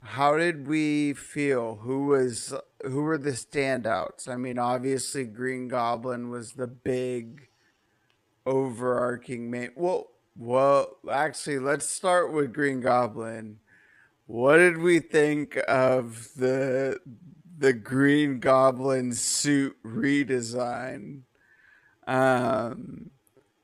How did we feel? Who was who were the standouts? I mean, obviously Green Goblin was the big overarching main Well well, actually, let's start with Green Goblin. What did we think of the, the Green Goblin suit redesign um,